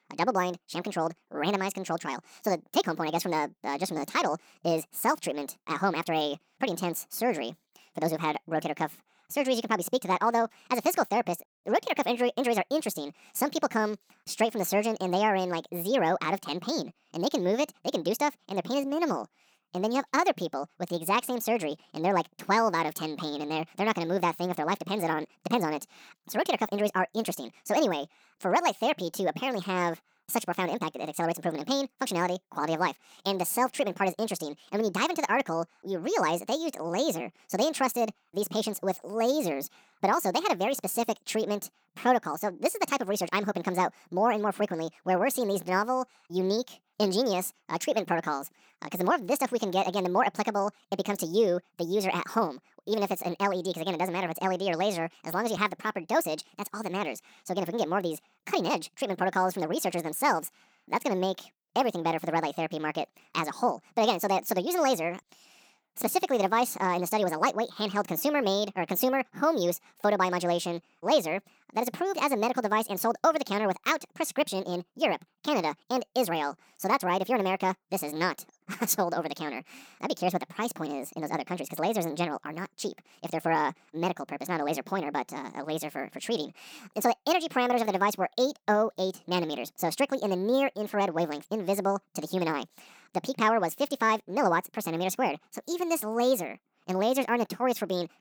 a double-blind sham-controlled randomized controlled trial so the take-home point i guess from the uh, just from the title is self-treatment at home after a pretty intense surgery. For those who've had rotator cuff surgeries, you can probably speak to that. Although, as a physical therapist, rotator cuff injury injuries are interesting. Some people come straight from the surgeon and they are in like zero out of 10 pain, and they can move it, they can do stuff, and their pain is minimal. And then you have other people with the exact same surgery, and they're like twelve out of ten pain, and they're they're not going to move that thing if their life depends it on depends on it. So rotator cuff injuries are interesting. So anyway, for red light therapy to apparently have such a profound impact, it accelerates improvement in pain, functionality, quality of life, and the self treatment part is interesting. And when you dive into the article, you realize that they used laser, so they entrusted. These patients with lasers, but also they had a very specific treatment protocol. So, this is the type of research I'm hoping comes out more and more frequently where we're seeing these novel, unique, ingenious uh, treatment protocols. Because uh, the more of this stuff we can get, again, the more applicable it becomes to you, the user at home even if it's an led because again it doesn't matter if it's led or laser as long as you have the proper dosage that's all that matters so again if we can get more of these cutting edge treatment protocols from the researchers themselves that's going to make everything better for the red light therapy market as a whole but again so they're using laser specifically the device in the study was a lightweight handheld consumer made or consumer home use photobiomodulation Laser that is approved as a medical device and sold over the counter without prescription in Europe, Canada, and Israel. So that's right, if you're in America, this is not sold over the counter. I'd be curious what the price point is in those other countries because lasers in general are not cheap if they're for a uh, medical purpose not a laser pointer but uh, a laser for for treating and so the energy parameters of the device were 808 nanometers so strictly in the near infrared wavelength invisible to the human eye the peak power was 55 milliwatts per centimeter squared so even this laser and lasers are notorious for being